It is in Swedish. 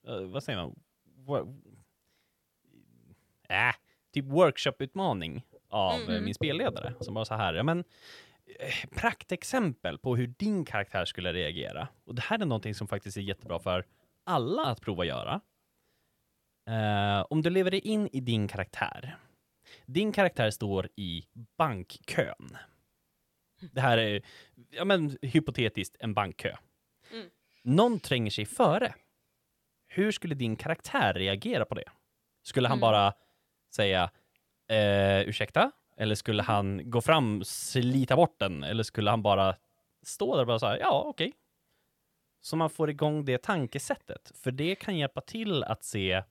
vad säger man? Wo- w- äh, typ workshop-utmaning av mm. min spelledare som var så här, ja men praktexempel på hur din karaktär skulle reagera. Och Det här är något som faktiskt är jättebra för alla att prova att göra. Uh, om du lever dig in i din karaktär. Din karaktär står i bankkön. Det här är ja, men, hypotetiskt en bankkö. Mm. Någon tränger sig före. Hur skulle din karaktär reagera på det? Skulle han mm. bara säga uh, ursäkta? eller skulle han gå fram, slita bort den, eller skulle han bara stå där och bara här, ja, okej. Okay. Så man får igång det tankesättet, för det kan hjälpa till att se